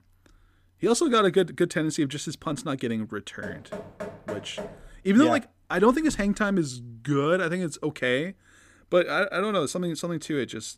he also got a good good tendency of just his punts not getting returned which even yeah. though like i don't think his hang time is good i think it's okay but I, I don't know something something to it just